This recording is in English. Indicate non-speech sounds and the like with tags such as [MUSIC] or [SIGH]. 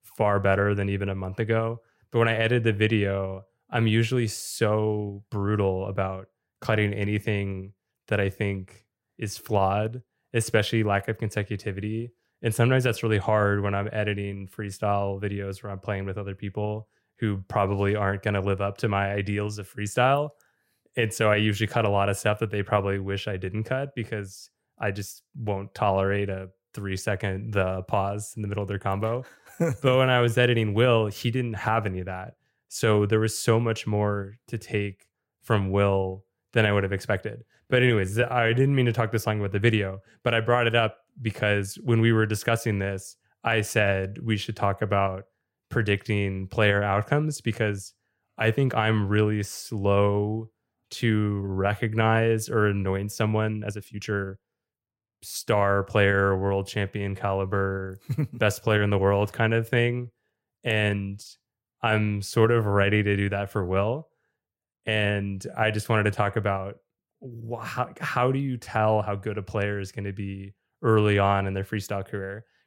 far better than even a month ago. But when I edit the video, I'm usually so brutal about cutting anything that I think is flawed, especially lack of consecutivity. And sometimes that's really hard when I'm editing freestyle videos where I'm playing with other people who probably aren't going to live up to my ideals of freestyle. And so I usually cut a lot of stuff that they probably wish I didn't cut because. I just won't tolerate a three-second the pause in the middle of their combo. [LAUGHS] but when I was editing, Will, he didn't have any of that, so there was so much more to take from Will than I would have expected. But anyways, I didn't mean to talk this long about the video, but I brought it up because when we were discussing this, I said we should talk about predicting player outcomes because I think I'm really slow to recognize or anoint someone as a future. Star player, world champion caliber, [LAUGHS] best player in the world, kind of thing. And I'm sort of ready to do that for Will. And I just wanted to talk about wh- how, how do you tell how good a player is going to be early on in their freestyle career?